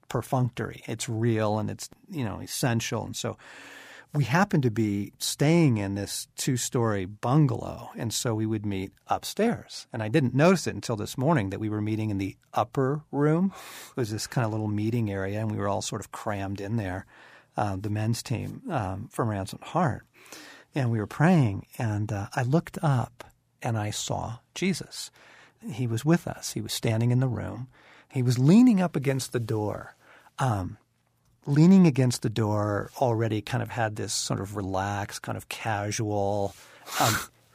Perfunctory. It's real and it's you know essential. And so we happened to be staying in this two-story bungalow, and so we would meet upstairs. And I didn't notice it until this morning that we were meeting in the upper room. It was this kind of little meeting area, and we were all sort of crammed in there. Uh, the men's team from um, Ransom Heart, and we were praying. And uh, I looked up, and I saw Jesus. He was with us. He was standing in the room. He was leaning up against the door. Um, leaning against the door, already kind of had this sort of relaxed, kind of casual, um,